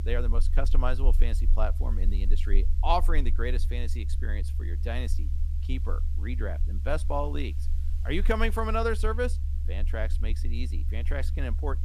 they are the most customizable fantasy platform in the industry, offering the greatest fantasy experience for your dynasty, keeper, redraft, and best ball leagues. Are you coming from another service? Fantrax makes it easy. Fantrax can import